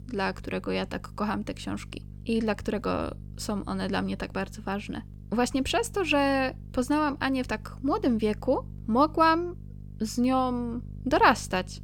dla którego ja tak kocham te książki i dla którego są one dla mnie tak bardzo ważne. Właśnie przez to, że poznałam Anię w tak młodym wieku, mogłam z nią dorastać.